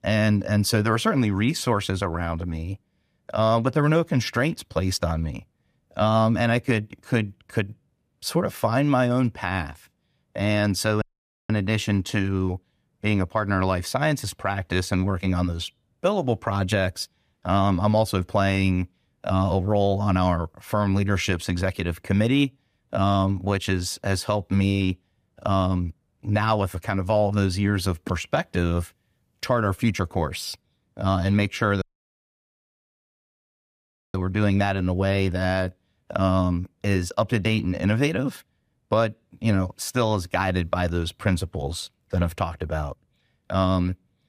and, and so there were certainly resources around me. Uh, but there were no constraints placed on me. Um, and i could, could, could sort of find my own path. and so in addition to being a partner of life sciences practice and working on those billable projects, um, i'm also playing uh, a role on our firm leadership's executive committee, um, which is, has helped me, um, now, with a kind of all those years of perspective, chart our future course uh, and make sure that we're doing that in a way that um, is up to date and innovative, but you know, still is guided by those principles that I've talked about. Um,